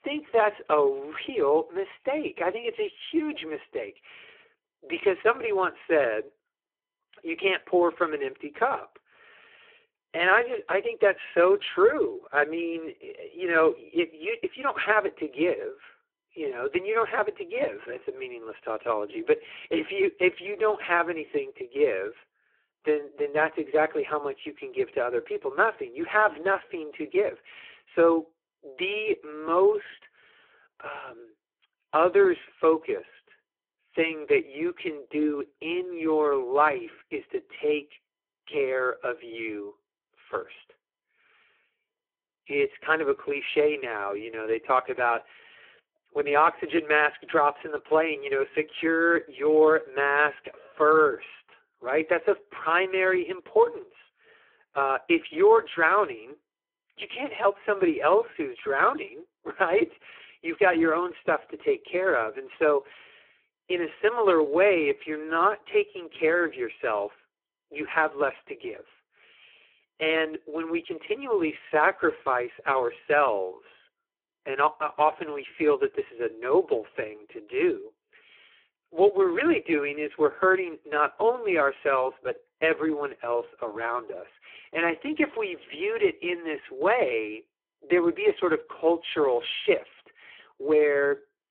think that's a real mistake. I think it's a huge mistake because somebody once said, you can't pour from an empty cup. And I just I think that's so true. I mean, you know, if you if you don't have it to give, you know, then you don't have it to give. It's a meaningless tautology. But if you if you don't have anything to give, then then that's exactly how much you can give to other people. Nothing. You have nothing to give. So the most um others focused Thing that you can do in your life is to take care of you first. It's kind of a cliche now. You know, they talk about when the oxygen mask drops in the plane, you know, secure your mask first, right? That's of primary importance. Uh, if you're drowning, you can't help somebody else who's drowning, right? You've got your own stuff to take care of. And so, in a similar way, if you're not taking care of yourself, you have less to give. And when we continually sacrifice ourselves, and often we feel that this is a noble thing to do, what we're really doing is we're hurting not only ourselves, but everyone else around us. And I think if we viewed it in this way, there would be a sort of cultural shift where